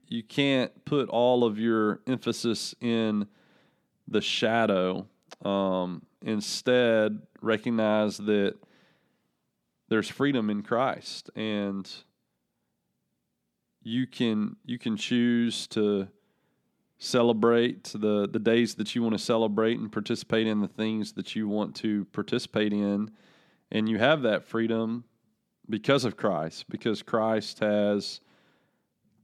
you can't put all of your emphasis in the shadow. Um instead recognize that there's freedom in Christ. And you can you can choose to Celebrate the, the days that you want to celebrate and participate in the things that you want to participate in. And you have that freedom because of Christ, because Christ has